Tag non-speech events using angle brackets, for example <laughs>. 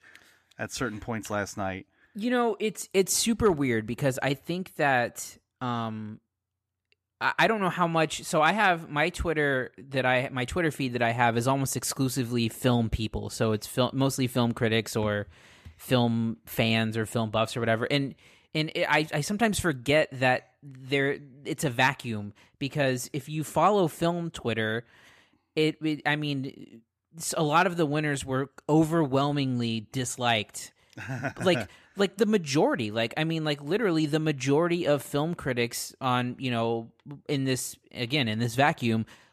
at certain points last night. You know, it's it's super weird because I think that um, I, I don't know how much. So I have my Twitter that I my Twitter feed that I have is almost exclusively film people, so it's fil- mostly film critics or. Film fans or film buffs or whatever, and and it, I I sometimes forget that there it's a vacuum because if you follow film Twitter, it, it I mean a lot of the winners were overwhelmingly disliked, <laughs> like like the majority, like I mean like literally the majority of film critics on you know in this again in this vacuum,